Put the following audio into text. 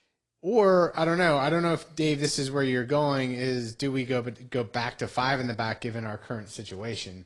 or I don't know. I don't know if Dave, this is where you're going. Is do we go but go back to five in the back given our current situation